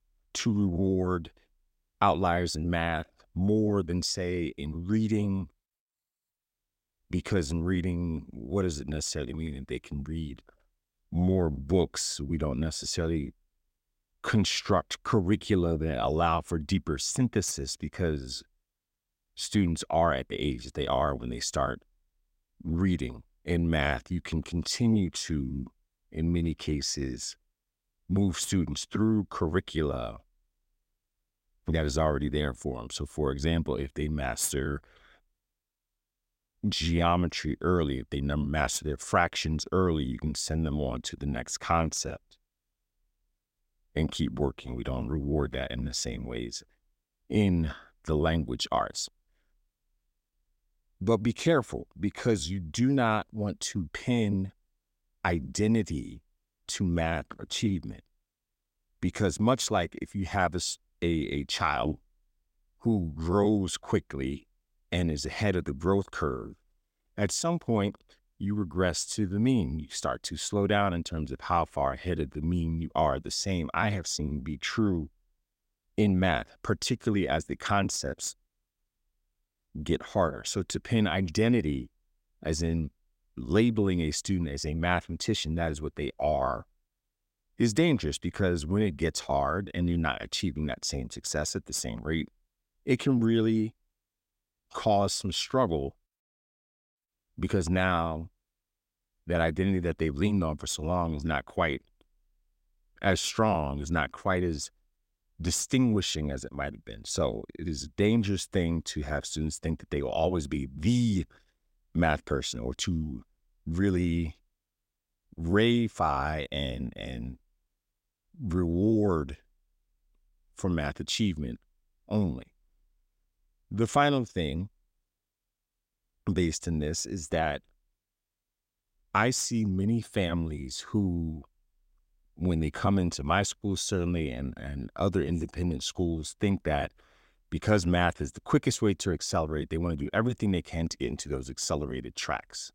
to reward outliers in math more than, say, in reading, because in reading, what does it necessarily mean that they can read more books? We don't necessarily construct curricula that allow for deeper synthesis, because Students are at the age that they are when they start reading in math. You can continue to, in many cases, move students through curricula that is already there for them. So, for example, if they master geometry early, if they number, master their fractions early, you can send them on to the next concept and keep working. We don't reward that in the same ways in the language arts. But be careful because you do not want to pin identity to math achievement. Because, much like if you have a, a, a child who grows quickly and is ahead of the growth curve, at some point you regress to the mean. You start to slow down in terms of how far ahead of the mean you are. The same I have seen be true in math, particularly as the concepts get harder so to pin identity as in labeling a student as a mathematician that is what they are is dangerous because when it gets hard and you're not achieving that same success at the same rate it can really cause some struggle because now that identity that they've leaned on for so long is not quite as strong is not quite as Distinguishing as it might have been, so it is a dangerous thing to have students think that they will always be the math person, or to really reify and and reward for math achievement only. The final thing based in this is that I see many families who when they come into my school certainly and, and other independent schools think that because math is the quickest way to accelerate they want to do everything they can to get into those accelerated tracks